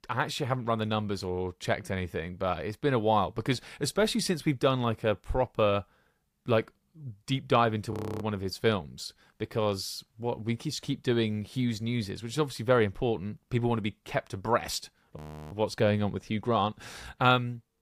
I actually haven't run the numbers or checked anything, but it's been a while because especially since we've done like a proper like deep dive into one of his films, because what we keep keep doing Hughes news, which is obviously very important. People want to be kept abreast of what's going on with Hugh Grant. Um